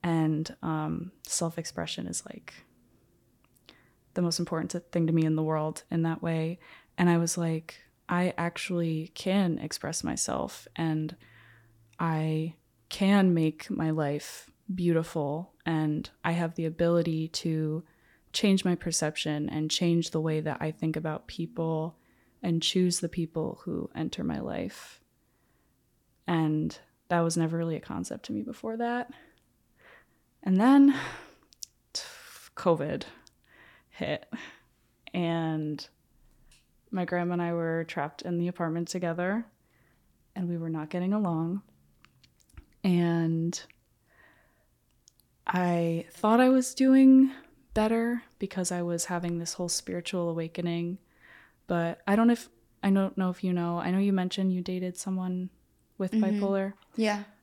and um, self expression is like the most important to- thing to me in the world in that way. And I was like, I actually can express myself and I can make my life beautiful. And I have the ability to change my perception and change the way that I think about people and choose the people who enter my life. And that was never really a concept to me before that. And then COVID hit. And. My grandma and I were trapped in the apartment together and we were not getting along. And I thought I was doing better because I was having this whole spiritual awakening. But I don't if I don't know if you know. I know you mentioned you dated someone with mm-hmm. bipolar. Yeah.